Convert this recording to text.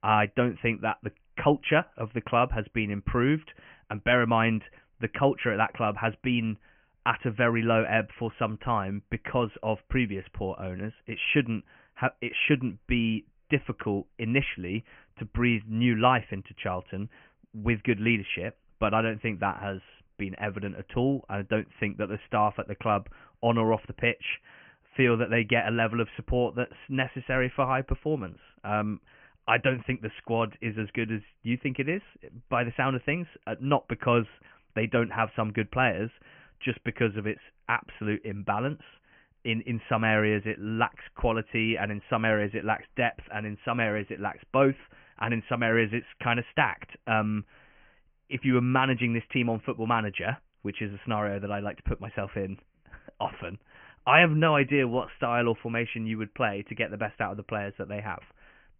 I don't think that the culture of the club has been improved and bear in mind the culture at that club has been at a very low ebb for some time because of previous poor owners it shouldn't ha- it shouldn't be difficult initially to breathe new life into Charlton with good leadership but i don't think that has been evident at all i don't think that the staff at the club on or off the pitch feel that they get a level of support that's necessary for high performance um I don't think the squad is as good as you think it is. By the sound of things, not because they don't have some good players, just because of its absolute imbalance. in In some areas it lacks quality, and in some areas it lacks depth, and in some areas it lacks both, and in some areas it's kind of stacked. Um, if you were managing this team on Football Manager, which is a scenario that I like to put myself in often, I have no idea what style or formation you would play to get the best out of the players that they have.